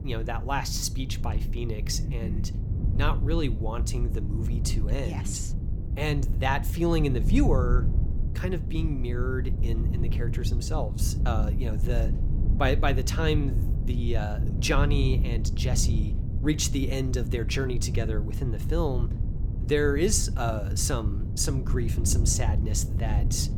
you know that last speech by phoenix mm-hmm. and not really wanting the movie to end yes. and that feeling in the viewer kind of being mirrored in in the characters themselves uh you know the by by the time the uh, Johnny and Jesse reach the end of their journey together within the film there is uh, some some grief and some sadness that